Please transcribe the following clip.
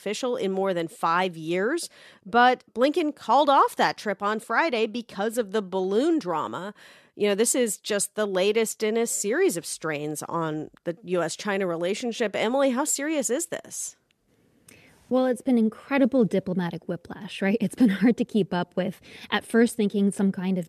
in more than five years. But Blinken called off that trip on Friday because of the balloon drama. You know, this is just the latest in a series of strains on the U.S. China relationship. Emily, how serious is this? Well, it's been incredible diplomatic whiplash, right? It's been hard to keep up with. At first, thinking some kind of